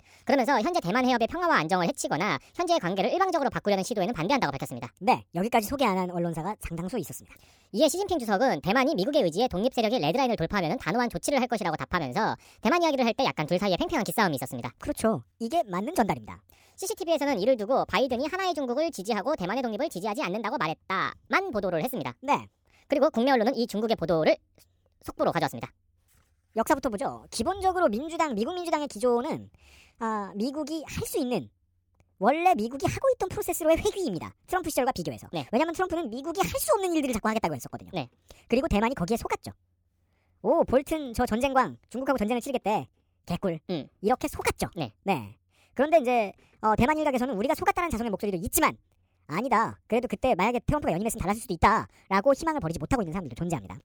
그러면서 현재 대만 해협의 평화와 안정을 해치거나 현재의 관계를 일방적으로 바꾸려는 시도에는 반대한다고 밝혔습니다. 네, 여기까지 소개 안한 언론사가 상당수 있었습니다. 이에 시진핑 주석은 대만이 미국의 의지에 독립 세력이 레드라인을 돌파하면 단호한 조치를 할 것이라고 답하면서 대만 이야기를 할때 약간 둘 사이에 팽팽한 기싸움이 있었습니다. 그렇죠. 이게 맞는 전달입니다. CCTV에서는 이를 두고 바이든이 하나의 중국을 지지하고 대만의 독립을 지지하지 않는다고 말했다만 보도를 했습니다. 네. 그리고 국내 언론은 이 중국의 보도를 속보로 가져왔습니다. 역사부터 보죠. 기본적으로 민주당, 미국 민주당의 기조는 아 미국이 할수 있는 원래 미국이 하고 있던 프로세스로의 회귀입니다. 트럼프 시절과 비교해서. 네. 왜냐하면 트럼프는 미국이 할수 없는 일들을 자꾸 하겠다고 했었거든요. 네. 그리고 대만이 거기에 속았죠. 오 볼튼 저 전쟁광 중국하고 전쟁을 치르겠대 개꿀 음. 이렇게 속았죠. 네. 네. 그런데 이제 어, 대만 일각에서는 우리가 속았다라는 자성의 목소리도 있지만 아니다. 그래도 그때 만약에 태원프가 연임했으면 달랐을 수도 있다라고 희망을 버리지 못하고 있는 사람들도 존재합니다.